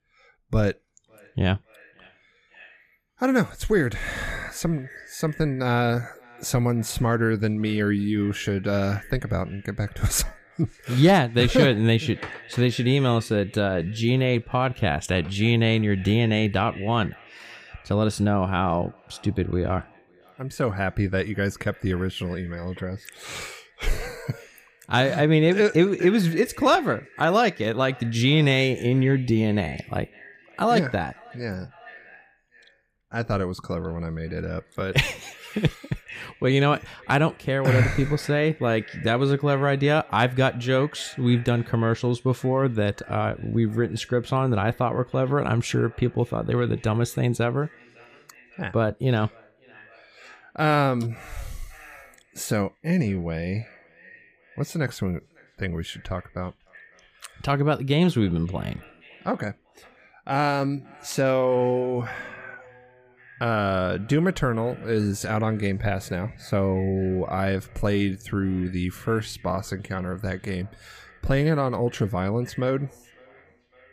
but yeah I don't know it's weird some something uh Someone smarter than me or you should uh, think about and get back to us. yeah, they should. And they should. So they should email us at uh, GNA podcast at GNA in your DNA dot one to let us know how stupid we are. I'm so happy that you guys kept the original email address. I I mean, it it, it it was. It's clever. I like it. Like the GNA in your DNA. Like, I like yeah, that. Yeah. I thought it was clever when I made it up, but. well you know what i don't care what other people say like that was a clever idea i've got jokes we've done commercials before that uh, we've written scripts on that i thought were clever and i'm sure people thought they were the dumbest things ever yeah. but you know um so anyway what's the next one, thing we should talk about talk about the games we've been playing okay um so uh, Doom Eternal is out on Game Pass now, so I've played through the first boss encounter of that game, playing it on Ultra Violence mode.